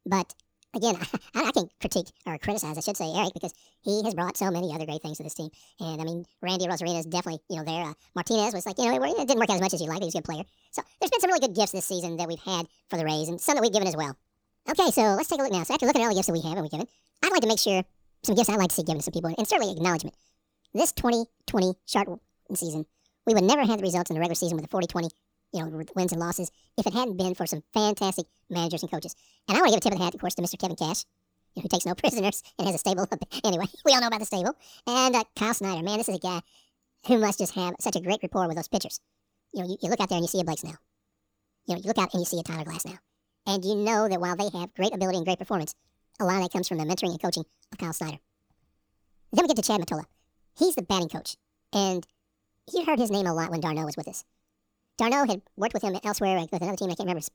But again, I I can't critique or criticize, I should say Eric, because he has brought so many other great things to this team. And I mean Randy Rosarina is definitely, you know, there. Uh, Martinez was like, you know, it, it didn't work out as much as you'd like, but he was a good player. So there's been some really good gifts this season that we've had for the Rays and some that we've given as well. Okay, so let's take a look now. So after looking at all the gifts that we have and we've given, I'd like to make sure some gifts I'd like to see given to some people and, and certainly acknowledgement this 2020 short season. We would never have the results in the regular season with the 40-20, you know, wins and losses, if it hadn't been for some fantastic managers and coaches. And I want to give a tip of the hat, of course, to Mr. Kevin Cash, you know, who takes no prisoners and has a stable. anyway, we all know about the stable. And uh, Kyle Snyder, man, this is a guy who must just have such a great rapport with those pitchers. You know, you you look out there and you see a Blake Snell. You know, you look out and you see a Tyler Glass now. And you know that while they have great ability and great performance, a lot of that comes from the mentoring and coaching of Kyle Snyder. Then we get to Chad Matola. He's the batting coach. And you heard his name a lot when Darno was with us. Darno had worked with him elsewhere with another team, and I can't remember